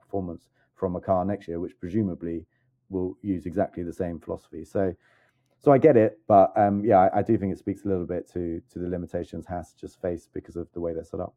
performance from a car next year, which presumably will use exactly the same philosophy. So, so I get it, but um, yeah, I, I do think it speaks a little bit to to the limitations has just faced because of the way they're set up.